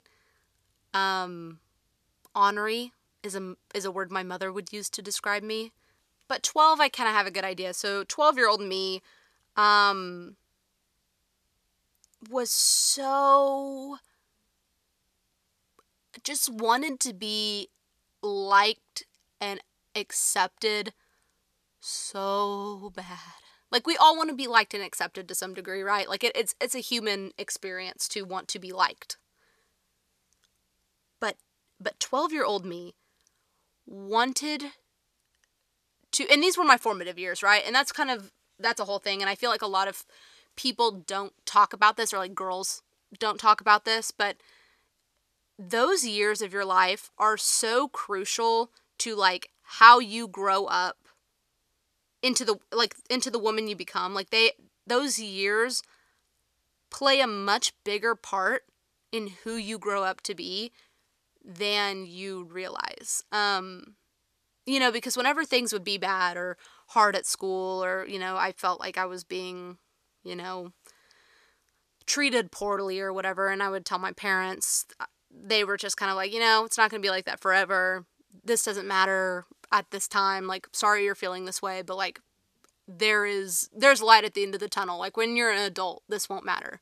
Um honorary is a is a word my mother would use to describe me. But 12, I kind of have a good idea. So 12-year-old me um was so just wanted to be liked and Accepted, so bad. Like we all want to be liked and accepted to some degree, right? Like it, it's it's a human experience to want to be liked. But but twelve year old me wanted to, and these were my formative years, right? And that's kind of that's a whole thing. And I feel like a lot of people don't talk about this, or like girls don't talk about this. But those years of your life are so crucial to like. How you grow up into the like into the woman you become, like they those years play a much bigger part in who you grow up to be than you realize. Um, you know, because whenever things would be bad or hard at school or you know, I felt like I was being, you know treated poorly or whatever, and I would tell my parents they were just kind of like, you know, it's not going to be like that forever this doesn't matter at this time like sorry you're feeling this way but like there is there's light at the end of the tunnel like when you're an adult this won't matter